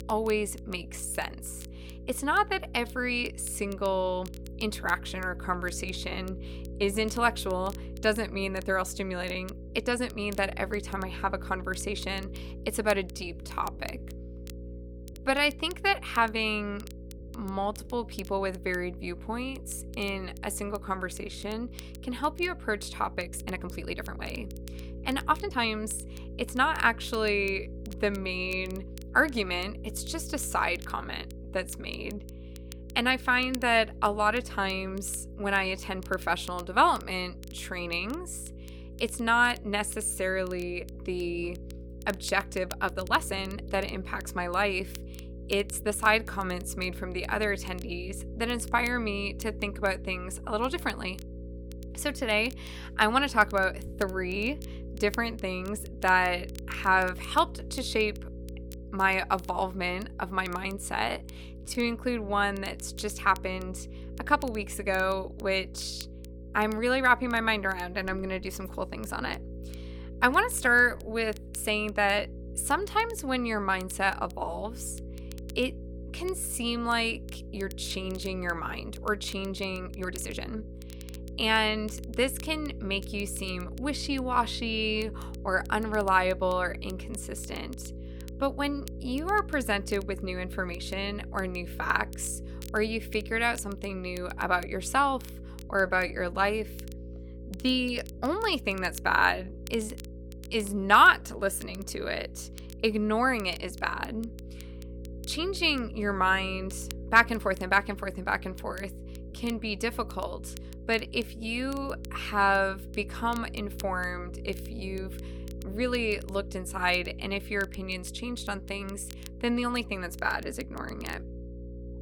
always make sense. It's not that every single Interaction or conversation is intellectual doesn't mean that they're all stimulating. It doesn't mean that every time I have a conversation, it's about a deep topic. But I think that having multiple people with varied viewpoints in a single conversation can help you approach topics in a completely different way. And oftentimes, it's not actually the main argument, it's just a side comment that's made. And I find that a lot of times when I attend professional development trainings, it's not necessarily the objective of the lesson that impacts my life. It's the side comments made from the other attendees that inspire me to think about things a little differently. So today, I want to talk about three different things that have helped to shape. My evolvement of my mindset to include one that's just happened a couple weeks ago, which I'm really wrapping my mind around and I'm gonna do some cool things on it. I wanna start with saying that sometimes when your mindset evolves, it can seem like you're changing your mind or changing your decision. And this can make you seem wishy washy or unreliable or inconsistent but when you are presented with new information or new facts or you figured out something new about yourself or about your life the only thing that's bad is is not listening to it ignoring it is bad changing your mind back and forth and back and forth and back and forth can be difficult but if you have become informed if you've Really looked inside, and if your opinions changed on things, then the only thing that's bad is ignoring it.